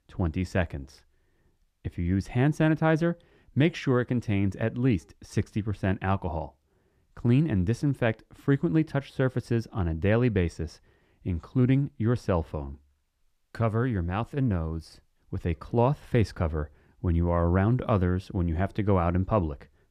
20 seconds. if you use hand sanitizer, make sure it contains at least 60% alcohol. clean and disinfect frequently touched surfaces on a daily basis, including your cell phone. cover your mouth and nose with a cloth face cover when you are around others when you have to go out in public.